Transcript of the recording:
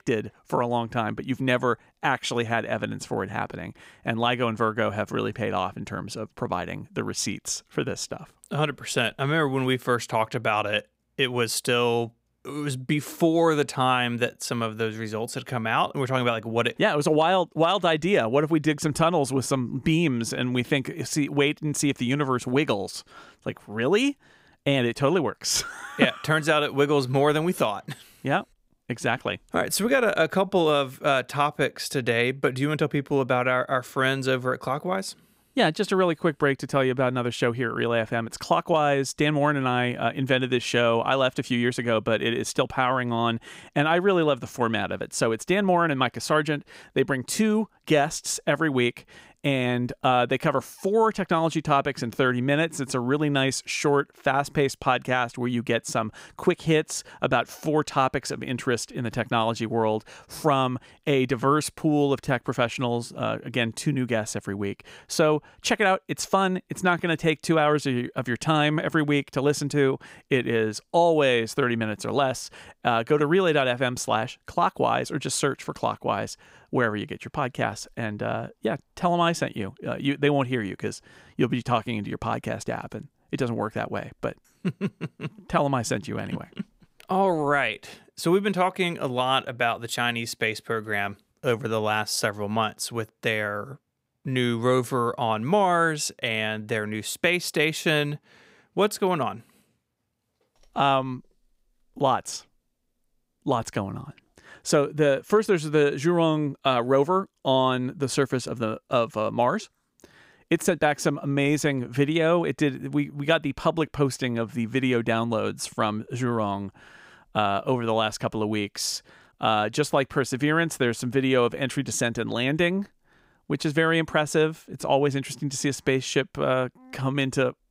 for a long time but you've never actually had evidence for it happening. And LIGO and Virgo have really paid off in terms of providing the receipts for this stuff. 100%. I remember when we first talked about it it was still it was before the time that some of those results had come out and we're talking about like what it yeah it was a wild wild idea what if we dig some tunnels with some beams and we think see wait and see if the universe wiggles it's like really and it totally works yeah turns out it wiggles more than we thought yeah exactly all right so we got a, a couple of uh, topics today but do you want to tell people about our, our friends over at clockwise yeah, just a really quick break to tell you about another show here at Relay FM. It's clockwise. Dan Warren and I uh, invented this show. I left a few years ago, but it is still powering on. And I really love the format of it. So it's Dan Warren and Micah Sargent, they bring two guests every week. And uh, they cover four technology topics in 30 minutes. It's a really nice, short, fast paced podcast where you get some quick hits about four topics of interest in the technology world from a diverse pool of tech professionals. Uh, again, two new guests every week. So check it out. It's fun. It's not going to take two hours of your, of your time every week to listen to. It is always 30 minutes or less. Uh, go to relay.fm slash clockwise or just search for clockwise. Wherever you get your podcasts, and uh, yeah, tell them I sent you. Uh, you they won't hear you because you'll be talking into your podcast app, and it doesn't work that way. But tell them I sent you anyway. All right. So we've been talking a lot about the Chinese space program over the last several months, with their new rover on Mars and their new space station. What's going on? Um, lots, lots going on. So the first there's the Zhurong uh, rover on the surface of the of uh, Mars. It sent back some amazing video. It did. We we got the public posting of the video downloads from Zhurong uh, over the last couple of weeks. Uh, just like Perseverance, there's some video of entry, descent, and landing, which is very impressive. It's always interesting to see a spaceship uh, come into